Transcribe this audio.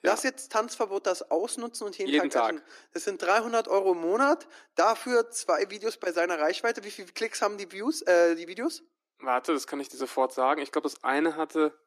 Das jetzt Tanzverbot das ausnutzen und jeden jeden Tag... Jeden Tag. Das sind 300 Euro im Monat, dafür zwei Videos bei seiner Reichweite, wie viele Klicks haben die Views äh, die Videos? Warte, das kann ich dir sofort sagen. Ich glaube, das eine hatte